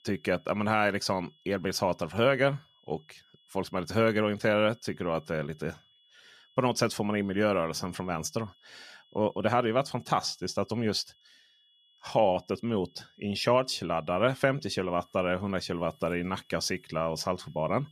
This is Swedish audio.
tycker att ja, men det här är liksom elbilshatare för höger. Och folk som är lite högerorienterade tycker då att det är lite... På något sätt får man in miljörörelsen från vänster. Och, och det här hade ju varit fantastiskt att de just hatet mot Incharge-laddare, 50 kilowattare, 100 kilowattare i Nacka, Sickla och, och Saltsjöbaden.